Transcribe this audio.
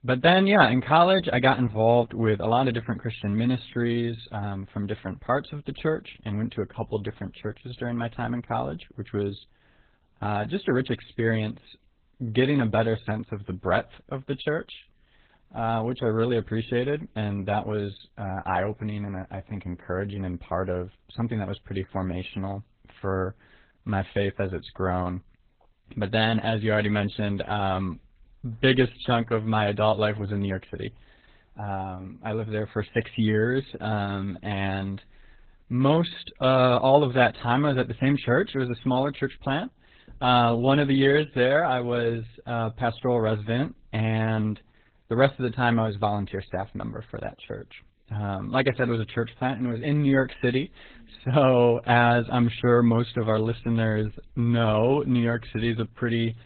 but then, yeah, in college, I got involved with a lot of different Christian ministries um, from different parts of the church and went to a couple different churches during my time in college, which was uh, just a rich experience getting a better sense of the breadth of the church. Uh, which I really appreciated, and that was uh, eye opening and uh, I think encouraging and part of something that was pretty formational for my faith as it 's grown. but then, as you already mentioned, um, biggest chunk of my adult life was in New York City. Um, I lived there for six years, um, and most uh, all of that time, I was at the same church. it was a smaller church plant. Uh, one of the years there, I was a pastoral resident and the rest of the time I was volunteer staff member for that church. Um, like I said, it was a church plant and it was in New York City. So as I'm sure most of our listeners know, New York City is a pretty